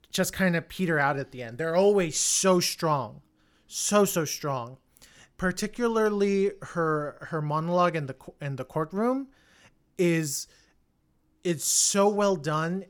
just kind of peter out at the end they're always so strong so so strong particularly her her monologue in the in the courtroom is it's so well done